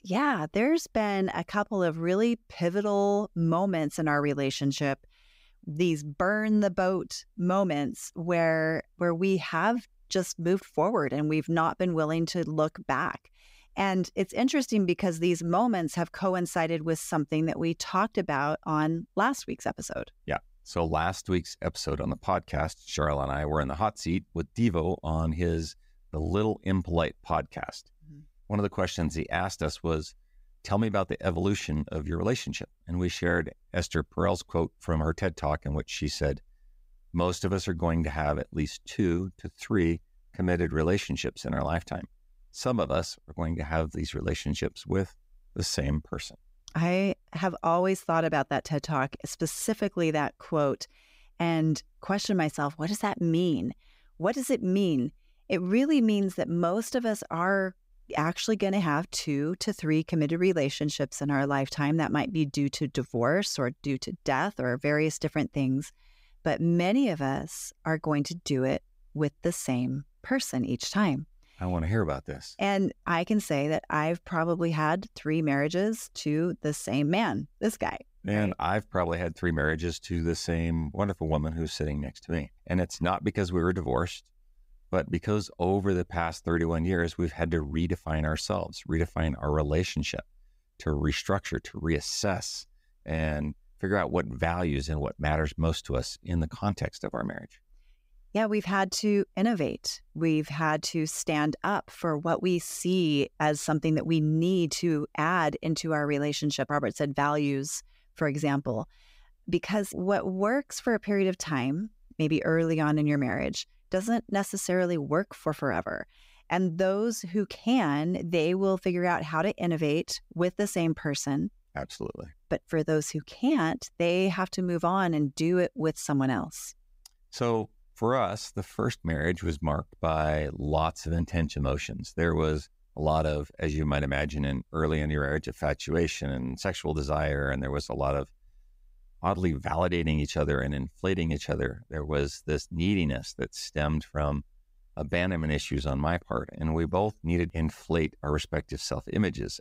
yeah, there's been a couple of really pivotal moments in our relationship these burn the boat moments where where we have just moved forward and we've not been willing to look back. And it's interesting because these moments have coincided with something that we talked about on last week's episode. Yeah. So last week's episode on the podcast, Cheryl and I were in the hot seat with Devo on his The Little impolite podcast. Mm-hmm. One of the questions he asked us was, Tell me about the evolution of your relationship, and we shared Esther Perel's quote from her TED talk in which she said, "Most of us are going to have at least two to three committed relationships in our lifetime. Some of us are going to have these relationships with the same person." I have always thought about that TED talk, specifically that quote, and questioned myself, "What does that mean? What does it mean? It really means that most of us are." Actually, going to have two to three committed relationships in our lifetime that might be due to divorce or due to death or various different things. But many of us are going to do it with the same person each time. I want to hear about this. And I can say that I've probably had three marriages to the same man, this guy. And I've probably had three marriages to the same wonderful woman who's sitting next to me. And it's not because we were divorced. But because over the past 31 years, we've had to redefine ourselves, redefine our relationship to restructure, to reassess, and figure out what values and what matters most to us in the context of our marriage. Yeah, we've had to innovate. We've had to stand up for what we see as something that we need to add into our relationship. Robert said values, for example, because what works for a period of time, maybe early on in your marriage, doesn't necessarily work for forever. And those who can, they will figure out how to innovate with the same person. Absolutely. But for those who can't, they have to move on and do it with someone else. So for us, the first marriage was marked by lots of intense emotions. There was a lot of, as you might imagine, in early in your marriage, infatuation and sexual desire. And there was a lot of, oddly validating each other and inflating each other there was this neediness that stemmed from abandonment issues on my part and we both needed to inflate our respective self images